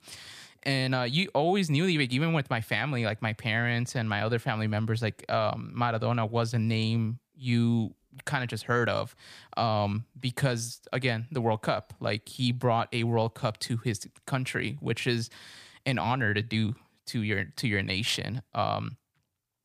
And uh you always knew like, even with my family, like my parents and my other family members, like um Maradona was a name you kind of just heard of. Um, because again, the World Cup, like he brought a World Cup to his country, which is an honor to do to your to your nation. Um